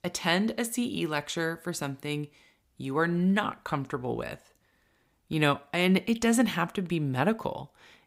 Attend a CE lecture for something you are not comfortable with, you know, and it doesn't have to be medical,